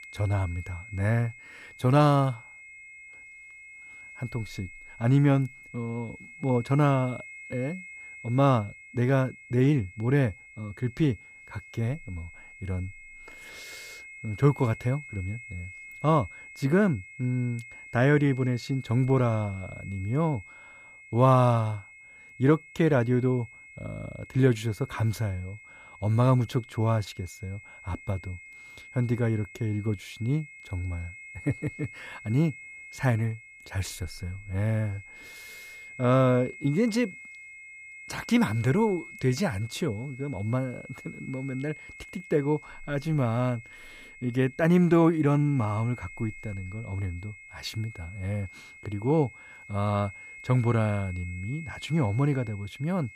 전화합니다. 네, 전화 한 통씩. 아니면, 어, 뭐, 전화에, 엄마, 내가 내일, 모레, 어, 글피 갈게. 뭐, 이런. 음, 좋을 것 같아요, 그러면. 네. 어, 지금, 음, 다이어리 보내신 정보라 님이요. 와, 이렇게 라디오도, 어, 들려주셔서 감사해요. 엄마가 무척 좋아하시겠어요. 아빠도. 현디가 이렇게 읽어주시니, 정말. 아니, 사연을. 잘 쓰셨어요. 예. 어, 이게 이제, 자기 마음대로 되지 않죠. 엄마는 한테뭐 맨날 틱틱대고 하지만, 이게 따님도 이런 마음을 갖고 있다는 걸 어머님도 아십니다. 예. 그리고, 아, 어, 정보라님이 나중에 어머니가 되고 시면